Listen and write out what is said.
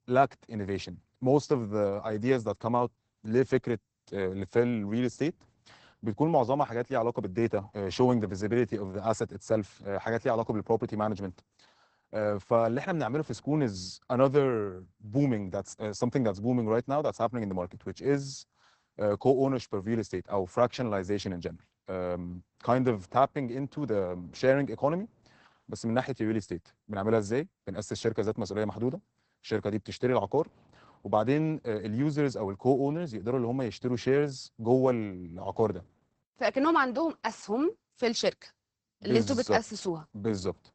لاكت انوفيشن موست اوف ذا ايدياز ذات كام اوت لفكره في الريل استيت بتكون معظمها حاجات ليها علاقه بالديتا شوينج ذا فيزيبيليتي اوف ذا اسيت اتسلف حاجات ليها علاقه بالبروبرتي مانجمنت Uh, فاللي احنا بنعمله في سكون is another booming that's uh, something that's booming right now that's happening in the market which is uh, co-ownership of real estate او fractionalization in general. Um, kind of tapping into the sharing economy بس من ناحيه الريل استيت بنعملها ازاي؟ بنأسس شركه ذات مسؤوليه محدوده، الشركه دي بتشتري العقار وبعدين uh, اليوزرز او الكو-owners يقدروا اللي هم يشتروا شيرز جوه العقار ده. فأكنهم عندهم اسهم في الشركه اللي أنتوا بتأسسوها. بالظبط.